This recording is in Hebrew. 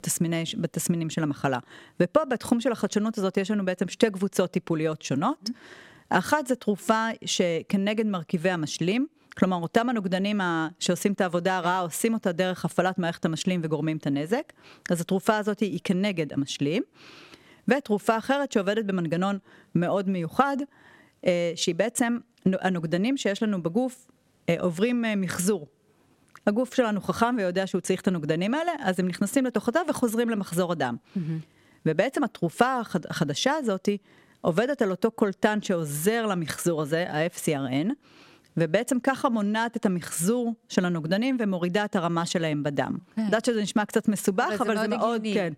ובתסמיני, של המחלה. ופה, בתחום של החדשנות הזאת, יש לנו בעצם שתי קבוצות טיפוליות שונות. האחת זה תרופה שכנגד מרכיבי המשלים, כלומר, אותם הנוגדנים שעושים את העבודה הרעה, עושים אותה דרך הפעלת מערכת המשלים וגורמים את הנזק, אז התרופה הזאת היא, היא כנגד המשלים. ותרופה אחרת שעובדת במנגנון מאוד מיוחד, שהיא בעצם הנוגדנים שיש לנו בגוף, עוברים מחזור. הגוף שלנו חכם ויודע שהוא צריך את הנוגדנים האלה, אז הם נכנסים לתוך הדם וחוזרים למחזור הדם. Mm-hmm. ובעצם התרופה החדשה הזאת עובדת על אותו קולטן שעוזר למחזור הזה, ה-FCRN, ובעצם ככה מונעת את המחזור של הנוגדנים ומורידה את הרמה שלהם בדם. את yeah. יודעת שזה נשמע קצת מסובך, אבל זה, אבל זה מאוד, זה מאוד כן.